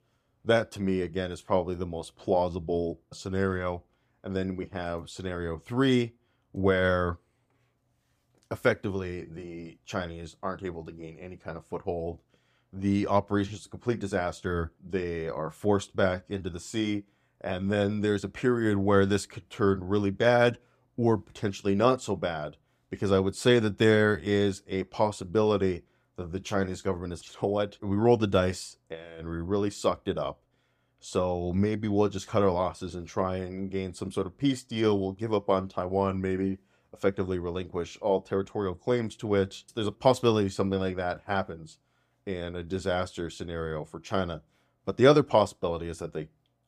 That, to me, again, is probably the most plausible scenario. And then we have scenario three, where effectively the Chinese aren't able to gain any kind of foothold. The operation is a complete disaster. They are forced back into the sea. And then there's a period where this could turn really bad or potentially not so bad. Because I would say that there is a possibility that the Chinese government is, you oh, know what, we rolled the dice and we really sucked it up. So maybe we'll just cut our losses and try and gain some sort of peace deal. We'll give up on Taiwan, maybe effectively relinquish all territorial claims to it. There's a possibility something like that happens in a disaster scenario for China. But the other possibility is that they